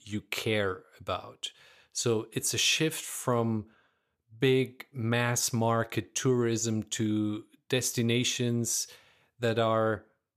you care about so it's a shift from big mass market tourism to destinations that are